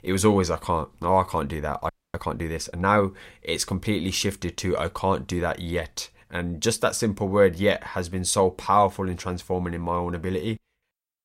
It was always "I can't," "No, oh, I can't do that," "I can't do this," and now it's completely shifted to "I can't do that yet." And just that simple word yet has been so powerful in transforming in my own ability.